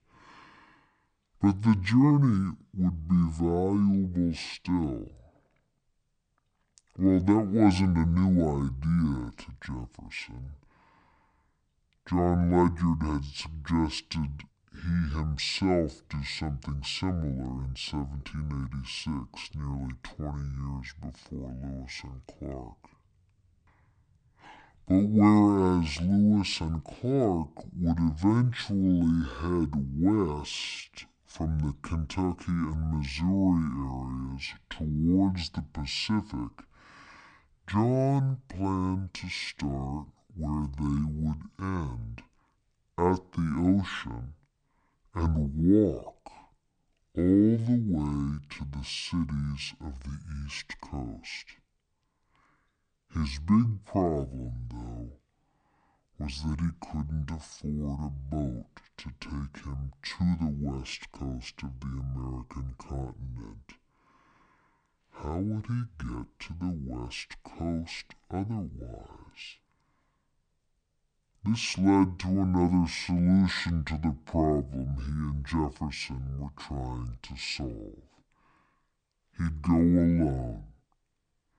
But the journey would be valuable still. Well, that wasn't a new idea to Jefferson. John Ledyard had suggested he himself do something similar in 1786, nearly 20 years before Lewis and Clark. But whereas Lewis and Clark would eventually head west from the Kentucky and Missouri areas towards the Pacific, John planned to start where they would end, at the ocean, and walk all the way to the cities of the East Coast. His big problem though was that he couldn't afford a boat to take him to the west coast of the american continent how would he get to the west coast otherwise this led to another solution to the problem he and jefferson were trying to solve he'd go alone